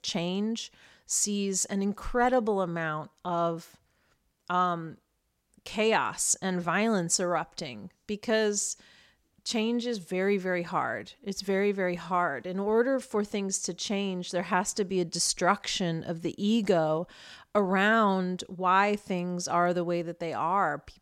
change sees an incredible amount of um, chaos and violence erupting because, change is very very hard it's very very hard in order for things to change there has to be a destruction of the ego around why things are the way that they are